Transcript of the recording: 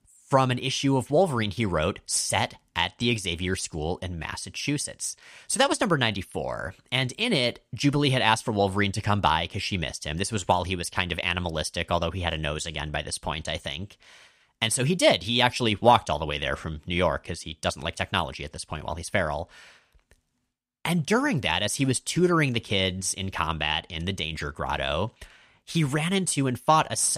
from an issue of Wolverine he wrote set at the Xavier School in Massachusetts. So that was number 94, and in it, Jubilee had asked for Wolverine to come by because she missed him. This was while he was kind of animalistic, although he had a nose again by this point, I think. And so he did. He actually walked all the way there from New York because he doesn't like technology at this point while he's feral. And during that, as he was tutoring the kids in combat in the Danger Grotto, he ran into and fought a